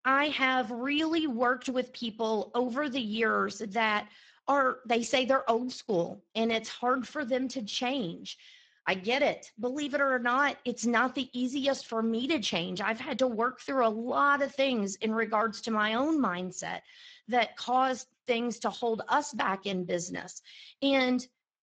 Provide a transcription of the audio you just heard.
I have really worked with people over the years that are, they say they're old school and it's hard for them to change. I get it. Believe it or not, it's not the easiest for me to change. I've had to work through a lot of things in regards to my own mindset that caused things to hold us back in business. And